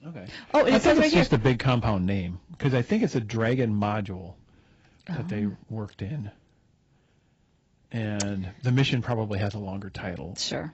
Okay. Oh, it I thought it's, right it's here. just a big compound name, because I think it's a Dragon module that oh. they worked in and the mission probably has a longer title. Sure.